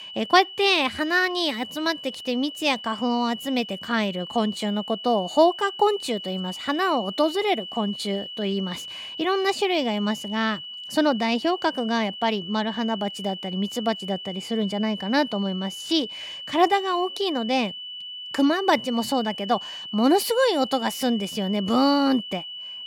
え、こうやって花に集まってきて蜜や花粉を集めて飼える昆虫のことを放火昆虫と言います。花を訪れる昆虫と言います。いろんな種類がいますが、その代表格がやっぱり丸花チだったり蜜チだったりするんじゃないかなと思いますし、体が大きいので、クマバチもそうだけど、ものすごい音がするんですよね、ブーンって